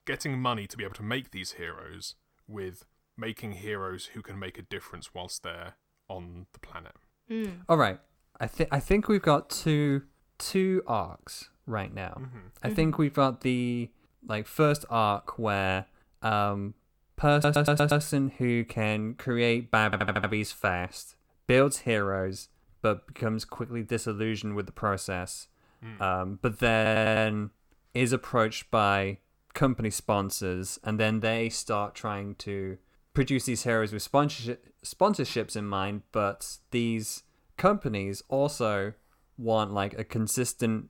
getting money to be able to make these heroes with making heroes who can make a difference whilst they're on the planet yeah. all right i think i think we've got two two arcs right now mm-hmm. i mm-hmm. think we've got the like first arc where um person who can create babbies fast builds heroes but becomes quickly disillusioned with the process mm. um, but then is approached by company sponsors and then they start trying to produce these heroes with sponsorship, sponsorships in mind but these companies also want like a consistent